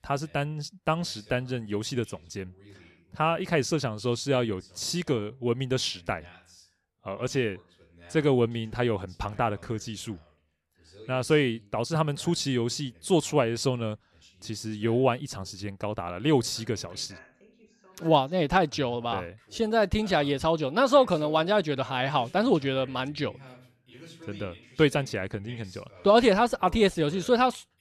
他是担当时担任游戏的总监。他一开始设想的时候是要有七个文明的时代，呃，而且这个文明它有很庞大的科技树。那所以导致他们初期游戏做出来的时候呢，其实游玩一长时间高达了六七个小时。哇，那也太久了吧？现在听起来也超久。那时候可能玩家觉得还好，但是我觉得蛮久真的对战起来肯定很久了，对而且它是 R T S 游戏，所以它